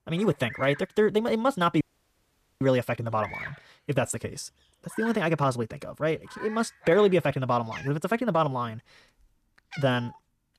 I mean, you would think, right? They they're, they it must not be really affecting the bottom line, if that's the case. That's the only thing I could possibly think of, right? It, it must barely be affecting the bottom line. Because If it's affecting the bottom line, then